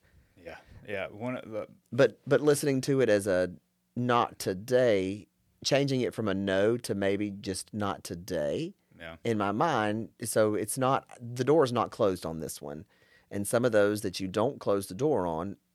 yeah yeah but the- but but listening to it as a not today changing it from a no to maybe just not today. Yeah. in my mind so it's not the door is not closed on this one and some of those that you don't close the door on